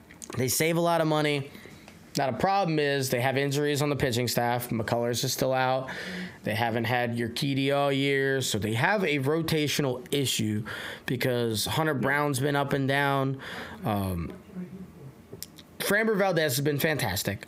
they save a lot of money not a problem is they have injuries on the pitching staff. McCullers is still out. They haven't had your key D all years, so they have a rotational issue because Hunter Brown's been up and down. Um, Framber Valdez has been fantastic.